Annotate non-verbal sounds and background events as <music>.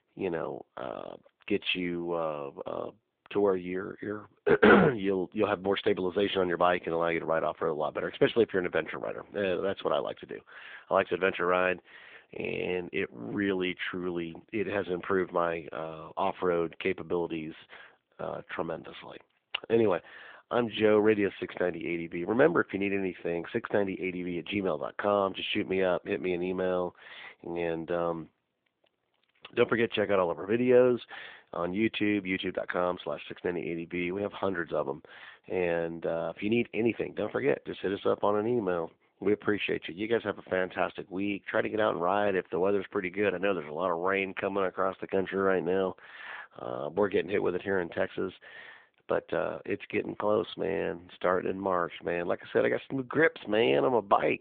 you know, uh, get you, uh, uh, to year <clears> year, <throat> you'll, you'll have more stabilization on your bike and allow you to ride off road a lot better, especially if you're an adventure rider. Eh, that's what I like to do. I like to adventure ride and it really, truly, it has improved my, uh, off-road capabilities, uh, tremendously. Anyway, I'm Joe radio 690 ADV. Remember if you need anything 690 ADV at gmail.com, just shoot me up, hit me an email. And, um, don't forget check out all of our videos on YouTube, youtube.com slash six ninety eighty b. We have hundreds of them. And uh, if you need anything, don't forget, just hit us up on an email. We appreciate you. You guys have a fantastic week. Try to get out and ride if the weather's pretty good. I know there's a lot of rain coming across the country right now. Uh, we're getting hit with it here in Texas. But uh, it's getting close, man. Starting in March, man. Like I said, I got some new grips, man. I'm a